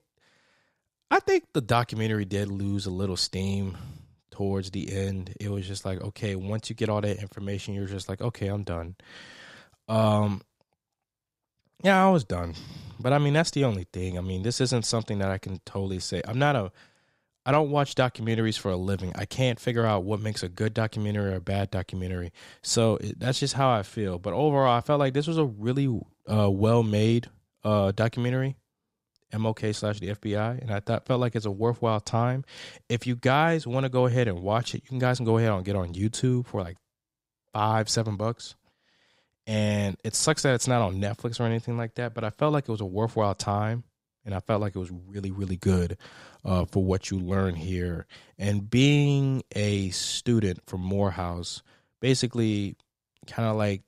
I think the documentary did lose a little steam towards the end. It was just like okay, once you get all that information, you're just like, Okay, I'm done. Um yeah, I was done. But I mean, that's the only thing. I mean, this isn't something that I can totally say. I'm not a, I don't watch documentaries for a living. I can't figure out what makes a good documentary or a bad documentary. So it, that's just how I feel. But overall, I felt like this was a really uh, well made uh, documentary, MOK slash the FBI. And I thought, felt like it's a worthwhile time. If you guys want to go ahead and watch it, you can guys can go ahead and get on YouTube for like five, seven bucks and it sucks that it's not on netflix or anything like that but i felt like it was a worthwhile time and i felt like it was really really good uh, for what you learn here and being a student from morehouse basically kind of like